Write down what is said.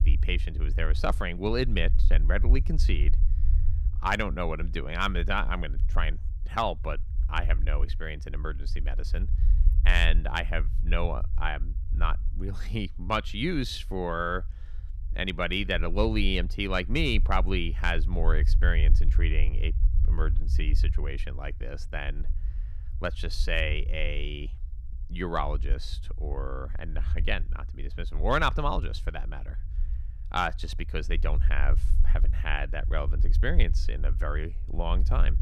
the patient who is there is suffering will admit and readily concede I don't know what I'm doing. I'm, adi- I'm gonna try and help, but I have no experience in emergency medicine and I have no uh, I am not really much use for anybody that a lowly EMT like me probably has more experience in treating a emergency situation like this than let's just say a urologist or and again not to be dismissive, or an ophthalmologist for that matter. Uh, just because they don't have, haven't had that relevant experience in a very long time,